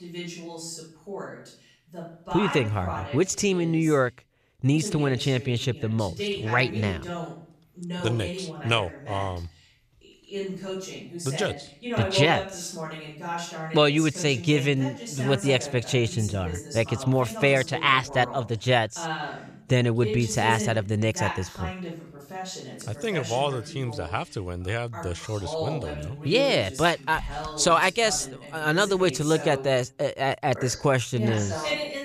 Who do you think, Harvey? Which team in New York needs to win a championship the most right now? The Knicks. No. Um, the Jets. The Jets. Well, you would say, given what the expectations are, like it's more fair to ask that of the Jets than it would be to ask that of the Knicks at this point. I think of all the teams that have to win, they have the shortest window. No. Yeah, but I, so I guess another way to look at this, at this question is.